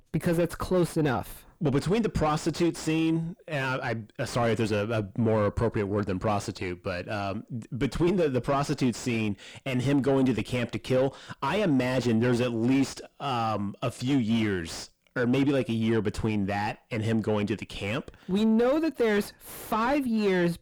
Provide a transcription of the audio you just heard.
because that's close enough. Well, between the prostitute scene, and I'm I, sorry if there's a, a more appropriate word than prostitute, but um, between the the prostitute scene and him going to the camp to kill, I imagine there's at least um, a few years or maybe like a year between that and him going to the camp. We know that there's 5 years